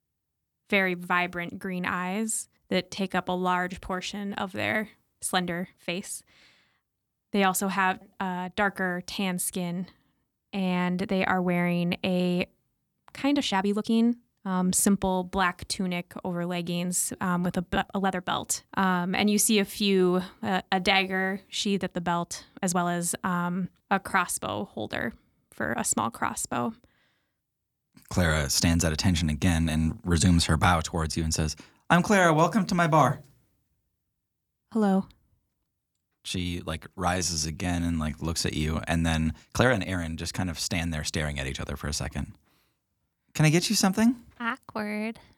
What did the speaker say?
very vibrant green eyes that take up a large portion of their slender face they also have a darker tan skin and they are wearing a kind of shabby looking um, simple black tunic over leggings um, with a, ble- a leather belt um, and you see a few a, a dagger sheath at the belt as well as um, a crossbow holder for a small crossbow clara stands at attention again and resumes her bow towards you and says i'm clara welcome to my bar hello she like rises again and like looks at you and then Clara and Aaron just kind of stand there staring at each other for a second. Can I get you something? Awkward.